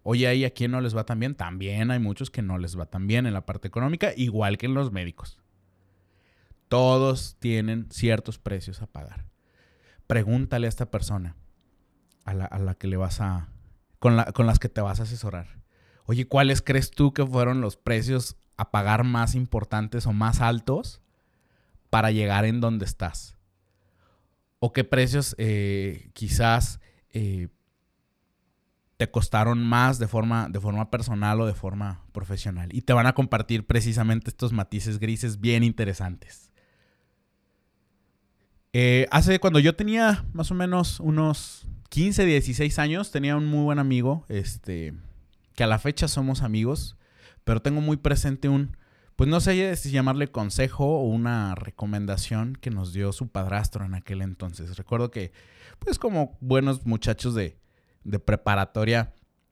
Oye, ¿hay a quien no les va tan bien? También hay muchos que no les va tan bien en la parte económica, igual que en los médicos. Todos tienen ciertos precios a pagar. Pregúntale a esta persona a la, a la que le vas a. Con, la, con las que te vas a asesorar. Oye, ¿cuáles crees tú que fueron los precios? A pagar más importantes o más altos para llegar en donde estás. O qué precios eh, quizás eh, te costaron más de forma, de forma personal o de forma profesional. Y te van a compartir precisamente estos matices grises bien interesantes. Eh, hace cuando yo tenía más o menos unos 15, 16 años, tenía un muy buen amigo este, que a la fecha somos amigos. Pero tengo muy presente un, pues no sé si llamarle consejo o una recomendación que nos dio su padrastro en aquel entonces. Recuerdo que, pues como buenos muchachos de, de preparatoria,